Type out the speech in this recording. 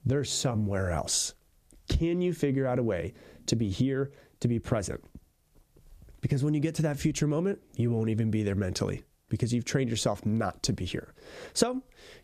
They're somewhere else. Can you figure out a way to be here, to be present? Because when you get to that future moment, you won't even be there mentally because you've trained yourself not to be here. So,